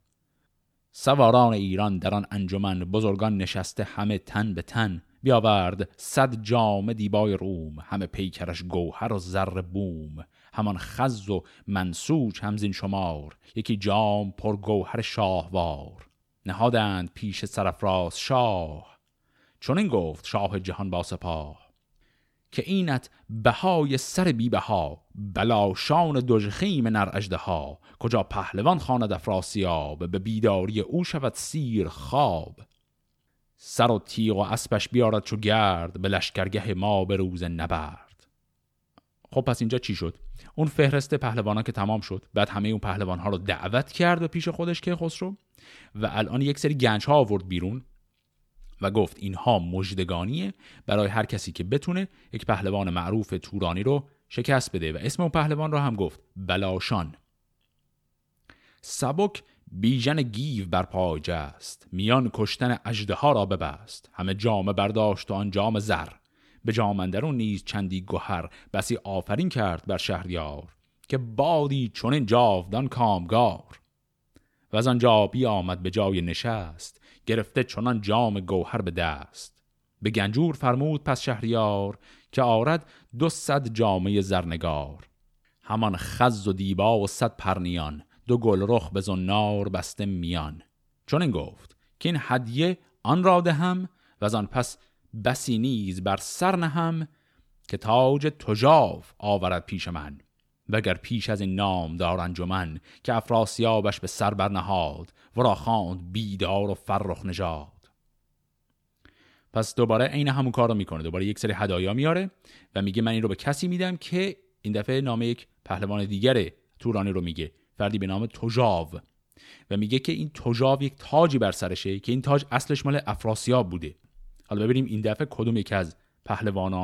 سواران ایران در آن انجمن بزرگان نشسته همه تن به تن بیاورد صد جام دیبای روم همه پیکرش گوهر و زر بوم همان خز و منسوج همزین شمار یکی جام پر گوهر شاهوار نهادند پیش سرفراز شاه چون این گفت شاه جهان با سپاه که اینت بهای سر بی بها بلاشان دجخیم نر اجده ها کجا پهلوان خاند افراسیاب به بیداری او شود سیر خواب سر و تیغ و اسبش بیارد چو گرد به لشکرگه ما به روز نبرد خب پس اینجا چی شد؟ اون فهرست پهلوانا که تمام شد بعد همه اون پهلوانها ها رو دعوت کرد و پیش خودش که خسرو و الان یک سری گنج آورد بیرون و گفت اینها مجدگانیه برای هر کسی که بتونه یک پهلوان معروف تورانی رو شکست بده و اسم اون پهلوان رو هم گفت بلاشان سبک بیژن گیو بر پای است میان کشتن اجده ها را ببست همه جامه برداشت و آن جام زر به جام اندرون نیز چندی گوهر بسی آفرین کرد بر شهریار که بادی چونین جاودان کامگار و از آنجا بی آمد به جای نشست گرفته چنان جام گوهر به دست به گنجور فرمود پس شهریار که آرد دو صد جامعه زرنگار همان خز و دیبا و صد پرنیان دو گل رخ به زنار بسته میان چون این گفت که این هدیه آن را دهم و از آن پس بسی نیز بر سر نهم که تاج تجاف آورد پیش من وگر پیش از این نام دار انجمن که افراسیابش به سر برنهاد و را خواند بیدار و فرخ نژاد پس دوباره عین همون کار رو میکنه دوباره یک سری هدایا میاره و میگه من این رو به کسی میدم که این دفعه نام یک پهلوان دیگره تورانی رو میگه فردی به نام توژاو و میگه که این توژاو یک تاجی بر سرشه که این تاج اصلش مال افراسیاب بوده حالا ببینیم این دفعه کدوم یکی از